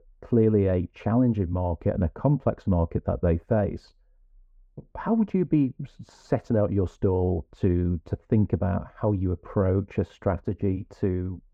clearly a challenging market and a complex market that they face how would you be setting out your stall to to think about how you approach a strategy to